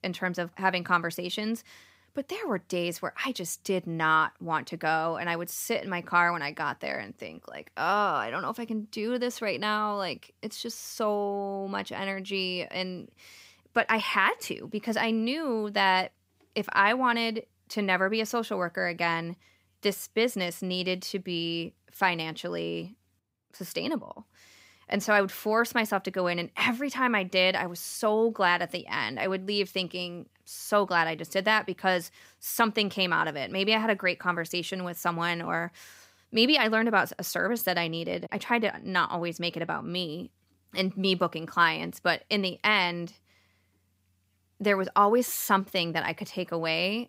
in terms of having conversations. But there were days where I just did not want to go. And I would sit in my car when I got there and think, like, oh, I don't know if I can do this right now. Like, it's just so much energy. And, but I had to because I knew that. If I wanted to never be a social worker again, this business needed to be financially sustainable. And so I would force myself to go in, and every time I did, I was so glad at the end. I would leave thinking, so glad I just did that because something came out of it. Maybe I had a great conversation with someone, or maybe I learned about a service that I needed. I tried to not always make it about me and me booking clients, but in the end, there was always something that I could take away